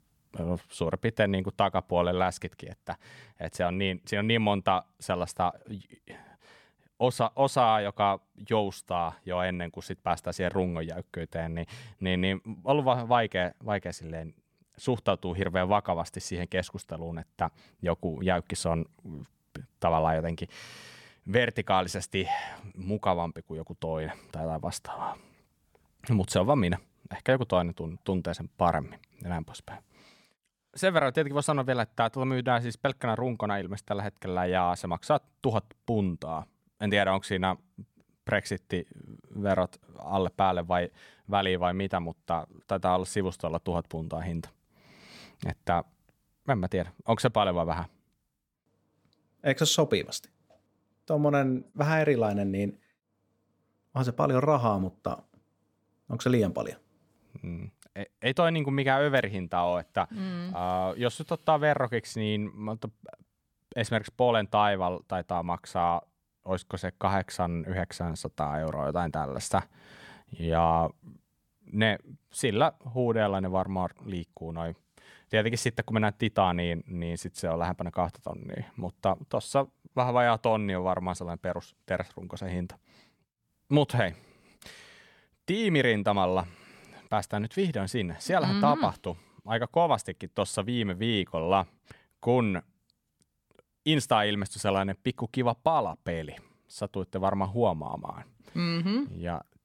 Suurin piirtein niin kuin takapuolen läskitkin, että, että se on niin, siinä on niin monta sellaista osa, osaa, joka joustaa jo ennen kuin sit päästään siihen rungon jäykkyyteen, niin on niin, niin ollut vaikea, vaikea silleen suhtautua hirveän vakavasti siihen keskusteluun, että joku jäykki on tavallaan jotenkin vertikaalisesti mukavampi kuin joku toinen tai jotain vastaavaa, mutta se on vaan minä. Ehkä joku toinen tuntee sen paremmin ja näin poispäin sen verran tietenkin voi sanoa vielä, että tuota myydään siis pelkkänä runkona ilmeisesti tällä hetkellä ja se maksaa tuhat puntaa. En tiedä, onko siinä Brexit-verot alle päälle vai väliin vai mitä, mutta taitaa olla sivustolla tuhat puntaa hinta. Että en mä tiedä, onko se paljon vai vähän? Eikö se sopivasti? Tuommoinen vähän erilainen, niin onhan se paljon rahaa, mutta onko se liian paljon? Hmm ei toi niinku mikään överhinta ole. Että, mm. uh, jos nyt ottaa verrokiksi, niin esimerkiksi puolen taival taitaa maksaa, olisiko se 800-900 euroa, jotain tällaista. Ja ne, sillä huudella ne varmaan liikkuu noin. Tietenkin sitten, kun mennään titaan, niin sit se on lähempänä kahta tonnia. Mutta tuossa vähän vajaa tonni on varmaan sellainen perus teräsrunkoisen hinta. Mutta hei, tiimirintamalla Päästään nyt vihdoin sinne. Siellähän mm-hmm. tapahtui aika kovastikin tuossa viime viikolla, kun insta ilmestyi sellainen pikku kiva palapeli. Satuitte varmaan huomaamaan. Mm-hmm. Ja